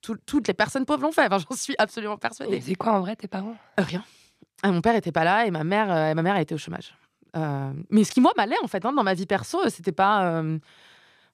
toutes les personnes pauvres l'ont fait. Enfin, j'en suis absolument persuadée. Mais c'est quoi en vrai tes parents bon euh, Rien. Ah, mon père n'était pas là et ma mère, euh, et ma mère elle était au chômage. Euh... Mais ce qui moi m'allait en fait, hein, dans ma vie perso, c'était pas. Euh...